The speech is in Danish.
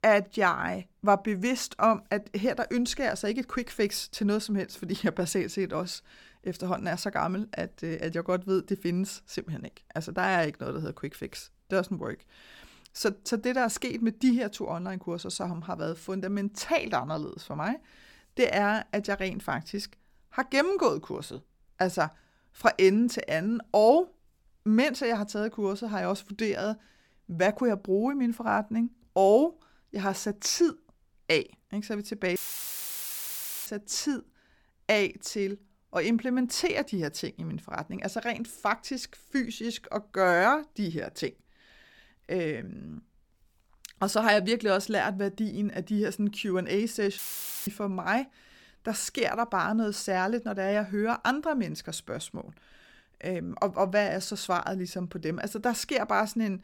at jeg var bevidst om, at her der ønsker jeg altså ikke et quick fix til noget som helst, fordi jeg basalt set også efterhånden er så gammel, at, at jeg godt ved, at det findes simpelthen ikke. Altså der er ikke noget, der hedder quick fix. Doesn't work. Så, så det, der er sket med de her to online-kurser, som har været fundamentalt anderledes for mig, det er, at jeg rent faktisk har gennemgået kurset. Altså fra ende til anden. Og mens jeg har taget kurset, har jeg også vurderet, hvad kunne jeg bruge i min forretning? Og jeg har sat tid af, ikke, så er vi tilbage sat tid af til at implementere de her ting i min forretning. Altså rent faktisk, fysisk at gøre de her ting. Øhm, og så har jeg virkelig også lært værdien af de her sådan, Q&A A-sessions, for mig, der sker der bare noget særligt, når det er, at jeg hører andre menneskers spørgsmål. Øhm, og, og hvad er så svaret ligesom på dem? Altså der sker bare sådan en